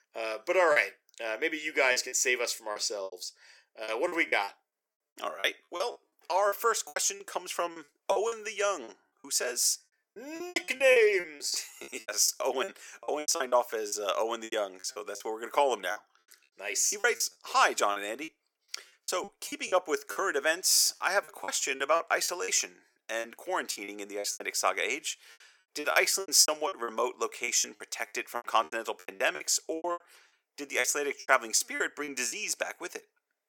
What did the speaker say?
but all right uh maybe you guys can save us from ourselves uh what have we got all right well our first question comes from owen the young who says Nicknames! yes, Owen. Owen signed off as uh, Owen the Young, so that's what we're going to call him now. Nice. He writes Hi, John and Andy. So, keeping up with current events, I have a question about isolation and quarantining in the Icelandic saga age. Did Iceland's somewhat remote location protect it from continental pandemics, or did the Icelandic traveling spirit bring disease back with it?